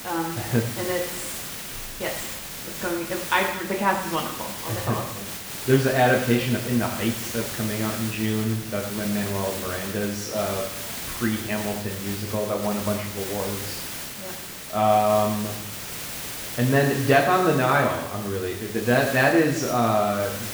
Um, and it's, yes, it's going, it, I, the cast is wonderful. That's all I'll say. There's an adaptation of In the Heights that's coming out in June. That's Lin Manuel Miranda's uh pre Hamilton musical that won a bunch of awards. Yeah. Um, and then death on the nile i'm really that, that is